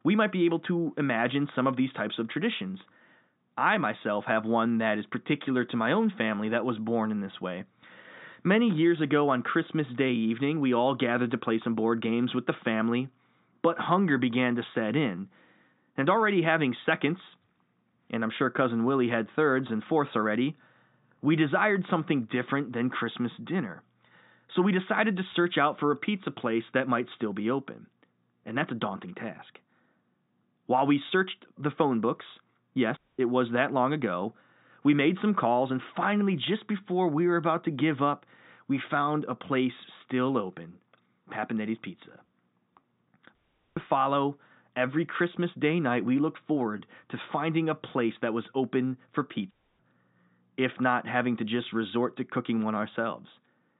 we might be able to imagine some of these types of traditions. I myself have one that is particular to my own family that was born in this way. Many years ago on Christmas Day evening, we all gathered to play some board games with the family, but hunger began to set in. And already having seconds, and I'm sure Cousin Willie had thirds and fourths already, we desired something different than Christmas dinner. So, we decided to search out for a pizza place that might still be open. And that's a daunting task. While we searched the phone books, yes, it was that long ago, we made some calls, and finally, just before we were about to give up, we found a place still open Papinetti's Pizza. to follow, every Christmas day night, we looked forward to finding a place that was open for pizza, if not having to just resort to cooking one ourselves.